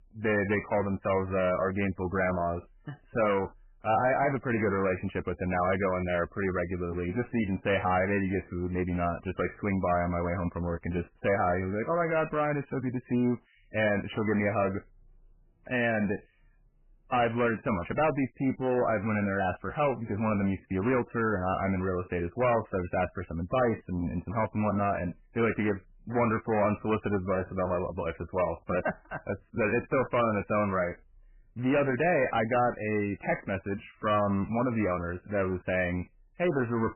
they they call themselves uh our Gainesville grandmas so uh, I I have a pretty good relationship with them now I go in there pretty regularly just to even say hi maybe get food maybe not just like swing by on my way home from work and just say hi you're like oh my God Brian it's so good to see you and she'll give me a hug and I've learned so much about these people I've went in there and asked for help because one of them used to be a realtor and I'm in real estate as well so I just asked for some advice and, and some help and whatnot and they like to give Wonderful unsolicited advice about my love life as well, but that it's, it's still fun in its own right. The other day, I got a text message from one of the owners that was saying, "Hey, there's a